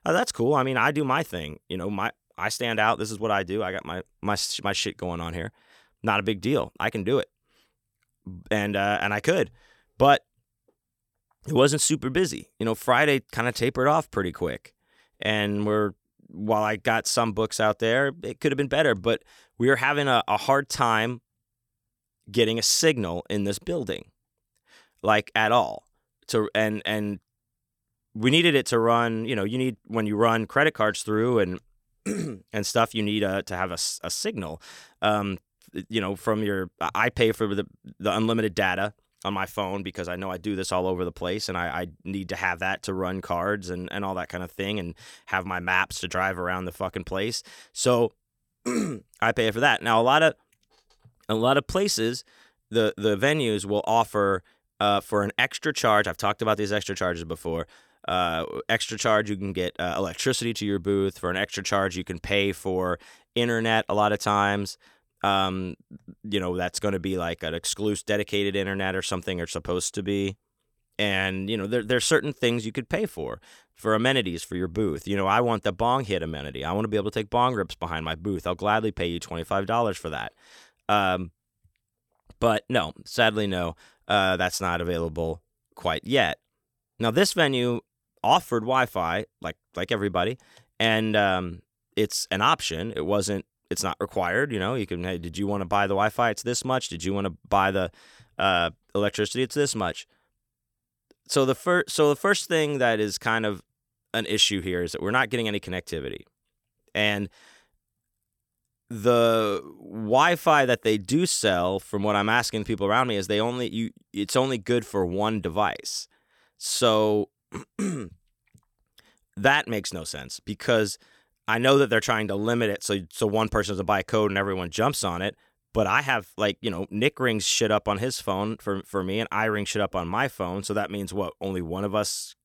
oh, that's cool. I mean, I do my thing." You know, my. I stand out. This is what I do. I got my my my shit going on here. Not a big deal. I can do it, and uh, and I could, but it wasn't super busy. You know, Friday kind of tapered off pretty quick, and we're while I got some books out there, it could have been better. But we were having a, a hard time getting a signal in this building, like at all. To, and and we needed it to run. You know, you need when you run credit cards through and. and stuff you need a, to have a, a signal, um, you know. From your, I pay for the the unlimited data on my phone because I know I do this all over the place, and I, I need to have that to run cards and and all that kind of thing, and have my maps to drive around the fucking place. So, I pay for that. Now, a lot of a lot of places, the the venues will offer uh, for an extra charge. I've talked about these extra charges before. Uh, extra charge, you can get uh, electricity to your booth. For an extra charge, you can pay for internet a lot of times. Um, you know, that's going to be like an exclusive dedicated internet or something, or supposed to be. And, you know, there, there are certain things you could pay for, for amenities for your booth. You know, I want the bong hit amenity. I want to be able to take bong rips behind my booth. I'll gladly pay you $25 for that. Um, but no, sadly, no, uh, that's not available quite yet. Now, this venue, offered wi-fi like like everybody and um, it's an option it wasn't it's not required you know you can hey did you want to buy the wi-fi it's this much did you want to buy the uh electricity it's this much so the first so the first thing that is kind of an issue here is that we're not getting any connectivity and the wi-fi that they do sell from what i'm asking people around me is they only you it's only good for one device so that makes no sense because I know that they're trying to limit it. So, so one person has to buy a code and everyone jumps on it. But I have like, you know, Nick rings shit up on his phone for, for me, and I ring shit up on my phone. So that means what only one of us